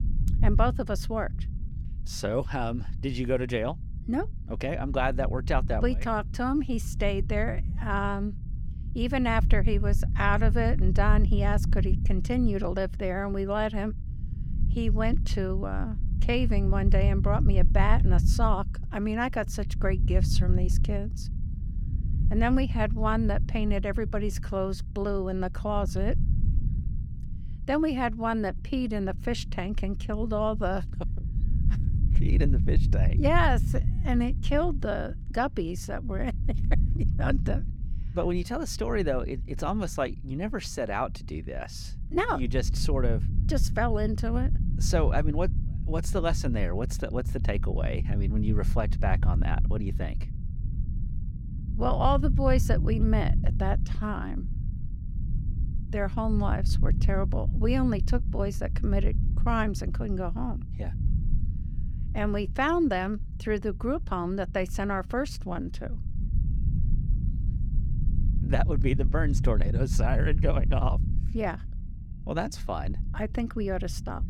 And both of us worked. So um did you go to jail? No. Okay, I'm glad that worked out that we way. We talked to him, he stayed there. Um even after he was out of it and done, he asked could he continue to live there and we let him he went to uh Caving one day and brought me a bat and a sock. I mean, I got such great gifts from these kids. And then we had one that painted everybody's clothes blue in the closet. Then we had one that peed in the fish tank and killed all the. peed in the fish tank. Yes. And it killed the guppies that were in there. you know, the... But when you tell the story, though, it, it's almost like you never set out to do this. No. You just sort of. Just fell into it. So, I mean, what. What's the lesson there what's the what's the takeaway? I mean when you reflect back on that, what do you think? Well, all the boys that we met at that time, their home lives were terrible. We only took boys that committed crimes and couldn't go home yeah and we found them through the group home that they sent our first one to. That would be the burns tornado siren going off. yeah well that's fine. I think we ought to stop.